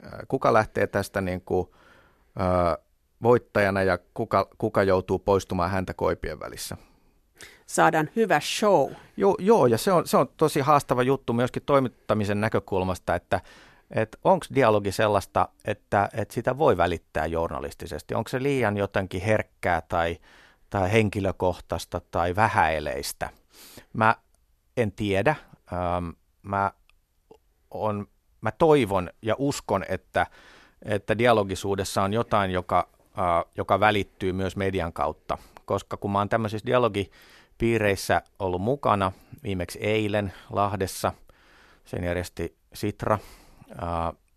Kuka lähtee tästä niin kuin, ä, voittajana ja kuka, kuka joutuu poistumaan häntä koipien välissä. Saadaan hyvä show. Joo, joo ja se on, se on tosi haastava juttu myöskin toimittamisen näkökulmasta, että Onko dialogi sellaista, että, että sitä voi välittää journalistisesti? Onko se liian jotenkin herkkää tai, tai henkilökohtaista tai vähäeleistä? Mä en tiedä. Mä, on, mä toivon ja uskon, että, että dialogisuudessa on jotain, joka, joka välittyy myös median kautta. Koska kun mä oon tämmöisissä dialogipiireissä ollut mukana viimeksi eilen Lahdessa, sen järjesti Sitra, Uh,